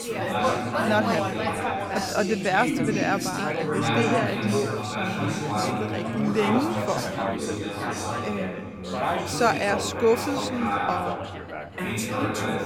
Not happening. Og, og det værste ved det er bare, at hvis det her er et mål, som vi har knoklet rigtig længe for, øh, så er skuffelsen og.